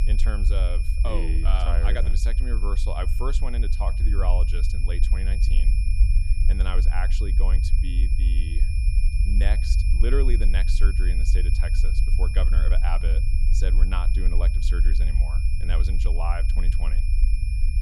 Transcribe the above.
In terms of, oh, uh, I got the vasectomy reversal. I first went in to talk to the urologist in late 2019. And then I was actually going to be the next, literally the next surgery in the state of Texas before Governor Abbott said, we're not doing elective surgeries anymore. And that was in July of 2020.